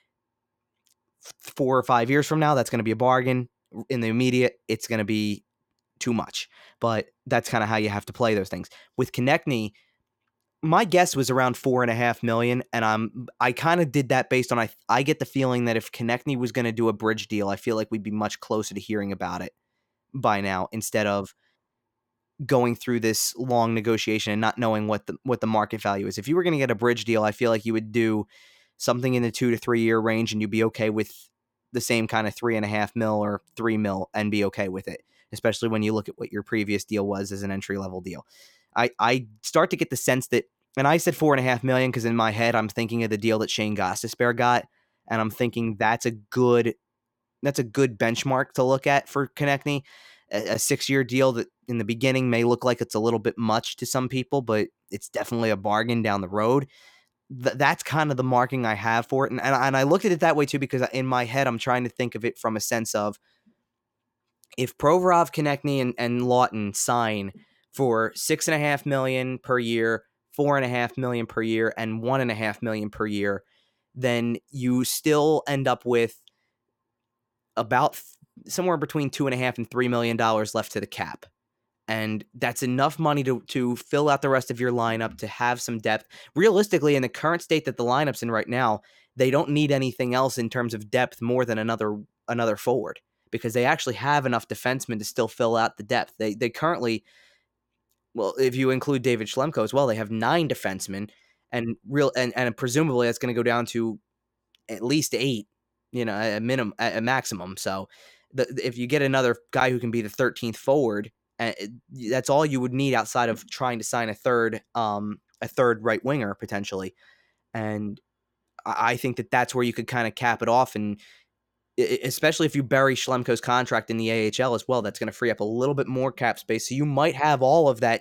Four or five years from now, that's going to be a bargain. In the immediate, it's going to be too much. But that's kind of how you have to play those things. With me. my guess was around four and a half million. And I'm I kind of did that based on I I get the feeling that if me was going to do a bridge deal, I feel like we'd be much closer to hearing about it by now instead of going through this long negotiation and not knowing what the what the market value is. If you were going to get a bridge deal, I feel like you would do something in the two to three year range and you'd be okay with the same kind of three and a half mil or three mil and be okay with it. Especially when you look at what your previous deal was as an entry level deal, I, I start to get the sense that, and I said four and a half million because in my head I'm thinking of the deal that Shane Bear got, and I'm thinking that's a good that's a good benchmark to look at for Konechny, a, a six year deal that in the beginning may look like it's a little bit much to some people, but it's definitely a bargain down the road. Th- that's kind of the marking I have for it, and, and and I looked at it that way too because in my head I'm trying to think of it from a sense of. If Provorov, Konechny, and, and Lawton sign for six and a half million per year, four and a half million per year, and one and a half million per year, then you still end up with about somewhere between 2 two and a half and three million dollars left to the cap, and that's enough money to, to fill out the rest of your lineup to have some depth. Realistically, in the current state that the lineup's in right now, they don't need anything else in terms of depth more than another another forward. Because they actually have enough defensemen to still fill out the depth. They they currently, well, if you include David Schlemko as well, they have nine defensemen, and real and and presumably that's going to go down to at least eight, you know, a minimum, a maximum. So, the, if you get another guy who can be the thirteenth forward, that's all you would need outside of trying to sign a third, um, a third right winger potentially, and I think that that's where you could kind of cap it off and. Especially if you bury Schlemko's contract in the AHL as well, that's going to free up a little bit more cap space. So you might have all of that